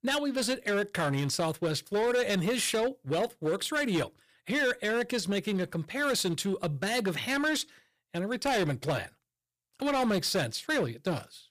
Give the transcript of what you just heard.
Now we visit Eric Carney in Southwest Florida and his show, Wealth Works Radio. Here, Eric is making a comparison to a bag of hammers and a retirement plan. And it all makes sense, really, it does.